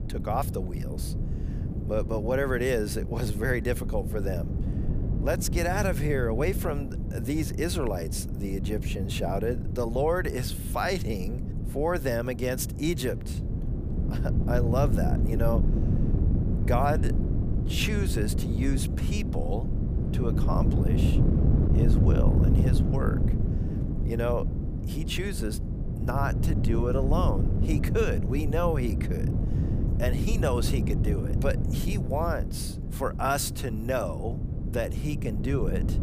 took off the wheels but but whatever it is it was very difficult for them Let's get out of here, away from these Israelites, the Egyptians shouted. The Lord is fighting for them against Egypt. I love that. You know, God chooses to use people to accomplish his will and his work. You know, he chooses not to do it alone. He could, we know he could, and he knows he could do it, but he wants for us to know. That he can do it,